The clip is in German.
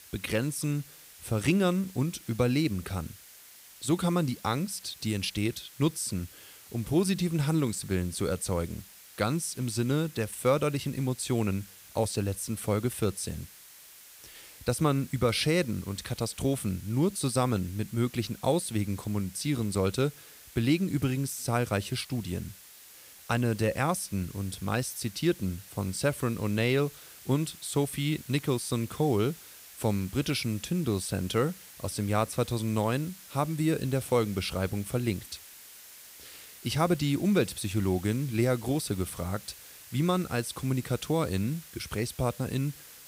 begrenzen, verringern und überleben kann. So kann man die Angst, die entsteht, nutzen, um positiven Handlungswillen zu erzeugen ganz im Sinne der förderlichen Emotionen aus der letzten Folge 14. Dass man über Schäden und Katastrophen nur zusammen mit möglichen Auswegen kommunizieren sollte, belegen übrigens zahlreiche Studien. Eine der ersten und meist zitierten von Saffron O'Neill und Sophie Nicholson Cole vom britischen Tyndall Center aus dem Jahr 2009 haben wir in der Folgenbeschreibung verlinkt. Ich habe die Umweltpsychologin Lea Große gefragt, wie man als Kommunikatorin, Gesprächspartnerin